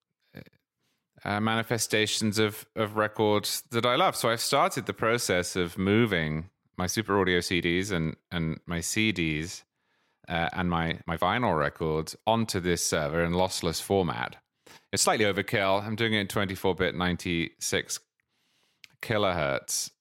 Uh, manifestations of of records that I love. So I've started the process of moving my super audio CDs and, and my CDs uh, and my my vinyl records onto this server in lossless format. It's slightly overkill. I'm doing it in 24 bit, 96 kilohertz.